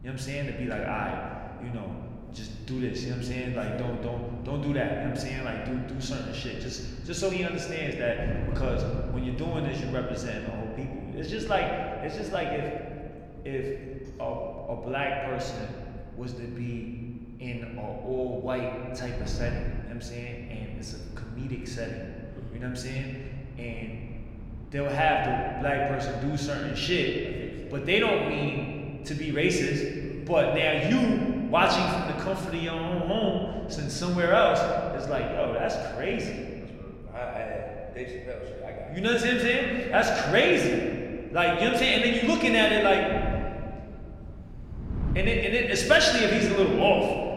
what I'm saying, to be like, I, right, you know, just do this, you know what I'm saying, like right. don't don't don't do that, you know what I'm saying, like do do certain shit, just just so he understands that because when you're doing this, you're representing the whole people. It's just like it's just like if if a a black person. Was to be in an all white type of setting, you know what I'm saying? And it's a comedic setting, mm-hmm. you know what I'm saying? And they'll have the black person do certain shit, I think what you're but they don't mean to be racist. Mm-hmm. But now you watching from the comfort of your own home since somewhere else is like, yo, that's crazy. That's real. I, I, uh, Dave Chappelle shit, I got you. You know it. what I'm saying? I got that's it. crazy. Right. Like, you know what I'm saying? And then you looking at it like, and then, and especially if he's a little off,